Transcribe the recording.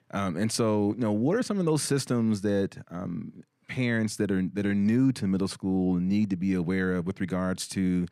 Um, and so, you know, what are some of those systems that um, parents that are that are new to middle school need to be aware of with regards to